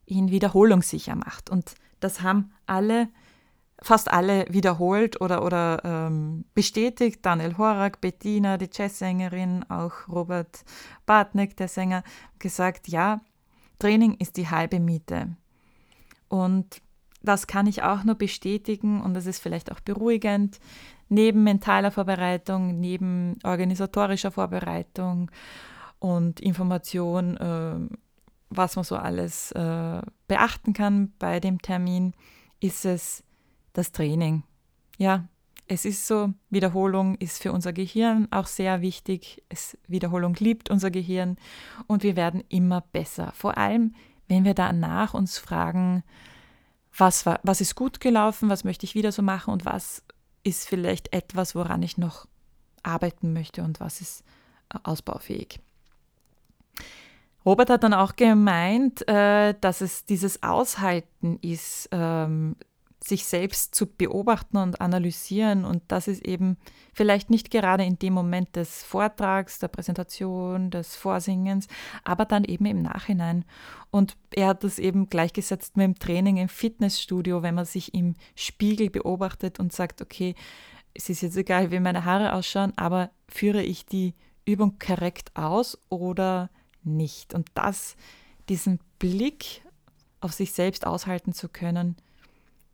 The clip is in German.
ihn Wiederholung sicher macht. Und das haben alle, fast alle wiederholt oder, oder ähm, bestätigt. Daniel Horak, Bettina, die Jazzsängerin, auch Robert Bartneck, der Sänger, gesagt, ja. Training ist die halbe Miete. Und das kann ich auch nur bestätigen und das ist vielleicht auch beruhigend. Neben mentaler Vorbereitung, neben organisatorischer Vorbereitung und Information, was man so alles beachten kann bei dem Termin, ist es das Training. Ja. Es ist so, Wiederholung ist für unser Gehirn auch sehr wichtig. Es, Wiederholung liebt unser Gehirn und wir werden immer besser. Vor allem, wenn wir danach uns fragen, was, was ist gut gelaufen, was möchte ich wieder so machen und was ist vielleicht etwas, woran ich noch arbeiten möchte und was ist ausbaufähig. Robert hat dann auch gemeint, dass es dieses Aushalten ist sich selbst zu beobachten und analysieren. Und das ist eben vielleicht nicht gerade in dem Moment des Vortrags, der Präsentation, des Vorsingens, aber dann eben im Nachhinein. Und er hat das eben gleichgesetzt mit dem Training im Fitnessstudio, wenn man sich im Spiegel beobachtet und sagt, okay, es ist jetzt egal, wie meine Haare ausschauen, aber führe ich die Übung korrekt aus oder nicht. Und das, diesen Blick auf sich selbst aushalten zu können,